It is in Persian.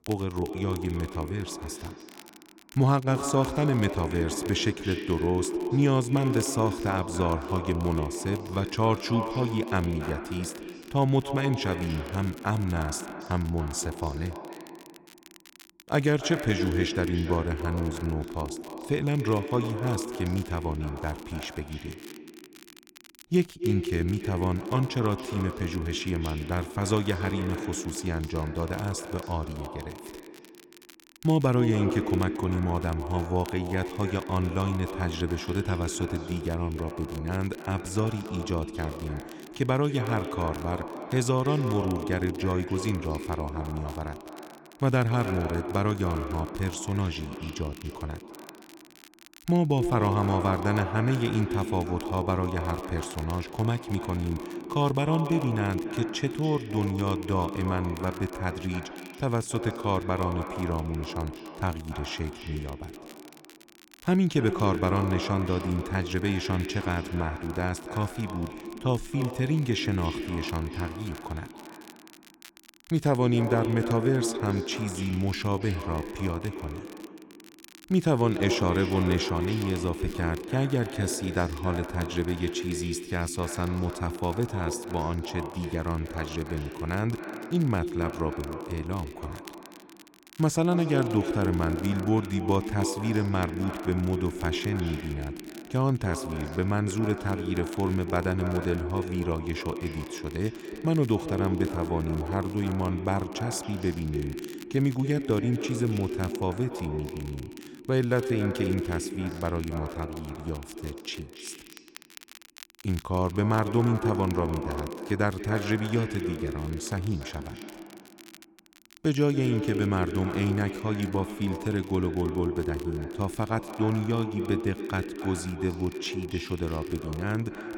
رؤیای متاورس هستم. محقق ساختن متاورس به شکل درست نیازمند ساخت ابزارهای مناسب و چارچوبهای امنیتی است تا مطمئن شویم هم امن است هم منصفانه اگرچه پژوهش در این باره هنوز نوپاست فعلا راههایی هست که می توانیم در پیش بگیریم یک اینکه می توان آنچه را تیم پژوهشی من در فضای حریم خصوصی انجام داده است به آریه گرفت ما برای اینکه کمک کنیم آدم ها واقعیت های آنلاین تجربه شده توسط دیگران را ببینند ابزاری ایجاد کردیم که برای هر کاربر هزاران مرورگر جایگزین را فراهم می آورد و در هر مورد برای آنها پرسوناژی ایجاد می کند. ما با فراهم آوردن همه این تفاوت ها برای هر پرسوناژ کمک می کنیم، کاربران ببینند که چطور دنیا دائما و به تدریج توسط کاربران پیرامونشان تغییر شکل می‌یابد. همین که به کاربران نشان دادیم تجربهشان چقدر محدود است کافی بود تا فیلترینگ شناختیشان تغییر کند. میتوانیم در متاورس هم چیزی مشابه را پیاده کنیم. می‌توان اشاره و نشانه ای اضافه کرد که اگر کسی در حال تجربه چیزی است که اساساً متفاوت است با آنچه دیگران تجربه کنند، این مطلب را به او اعلام کند. مثلا اگر دختر من بیل بوردی با تصویر مربوط به مد و فشن می بیند که آن تصویر به منظور تغییر فرم بدن مدل ها ویرایش و ادیت شده من و دخترم بتوانیم هر دوی من برچسبی ببینیم که میگوید داریم چیز متفاوتی می بینیم و علت اینکه این تصویر برای ما تغییر یافته چیست؟ این کار به مردم این توان را میدهد که در تجربیات دیگران سهیم شوند. به جای اینکه به مردم عینک هایی با فیلتر گل و بدهیم تا فقط دنیایی به دقت گزیده و چیده شده را ببینند